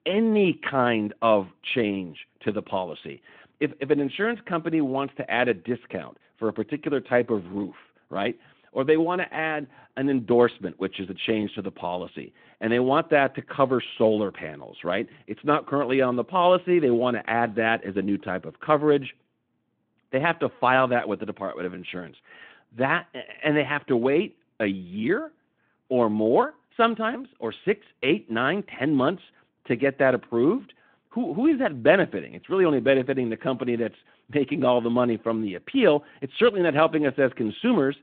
any kind of change to the policy if, if an insurance company wants to add a discount for a particular type of roof right or they want to add an endorsement which is a change to the policy and they want that to cover solar panels right it's not currently on the policy they want to add that as a new type of coverage they have to file that with the department of insurance that and they have to wait a year or more sometimes or six eight nine ten months to get that approved who, who is that benefiting it's really only benefiting the company that's making all the money from the appeal it's certainly not helping us as consumers